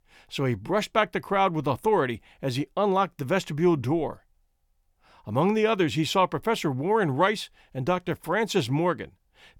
so he brushed back the crowd with authority as he unlocked the vestibule door. Among the others, he saw Professor Warren Rice and Dr. Francis Morgan